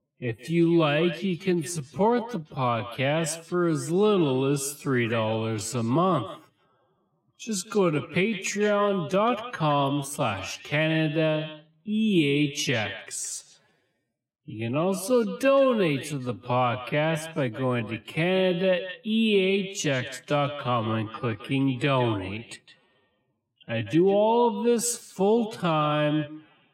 if you like you can support the podcast for as little as $3 a month just go to patreon.com slash canada ehx you can also donate to the podcast by going to canadaehx.com and clicking donate. I do all of this full time,